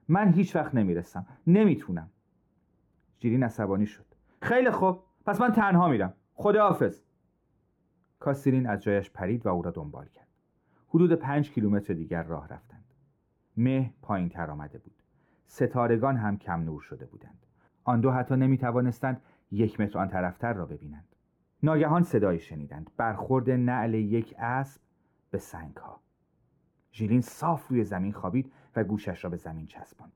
من هیچ وقت نمیرسم نمیتونم ژیلین عصبانی شد خیلی خوب پس من تنها میرم خداحافظ کاسیرین از جایش پرید و او را دنبال کرد حدود پنج کیلومتر دیگر راه رفتند مه پایین آمده بود ستارگان هم کم نور شده بودند آن دو حتی نمی توانستند یک متر آن طرفتر را ببینند ناگهان صدایی شنیدند برخورد نعل یک اسب به سنگ ها جیلین صاف روی زمین خوابید و گوشش را به زمین چسباند